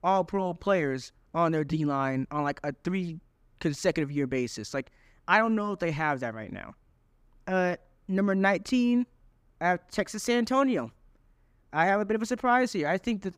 all-pro players on their D-line on like a three consecutive year basis. Like, I don't know if they have that right now. Uh, number 19, I have Texas San Antonio. I have a bit of a surprise here. I think that